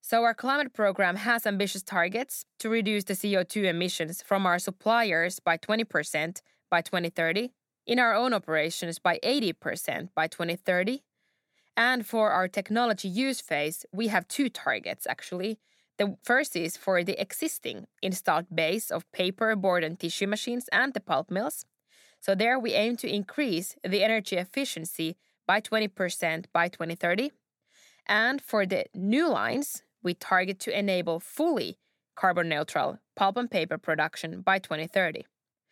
So, our climate program has ambitious targets to reduce the CO2 emissions from our suppliers by 20% by 2030, in our own operations by 80% by 2030. And for our technology use phase, we have two targets actually. The first is for the existing installed base of paper, board, and tissue machines and the pulp mills. So, there we aim to increase the energy efficiency by 20% by 2030. And for the new lines, we target to enable fully carbon neutral pulp and paper production by 2030.